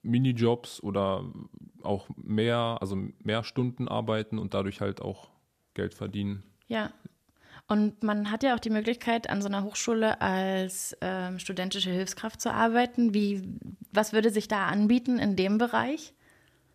Minijobs oder auch mehr, also mehr Stunden arbeiten und dadurch halt auch Geld verdienen. Ja. Und man hat ja auch die Möglichkeit, an so einer Hochschule als ähm, studentische Hilfskraft zu arbeiten. Wie, was würde sich da anbieten in dem Bereich?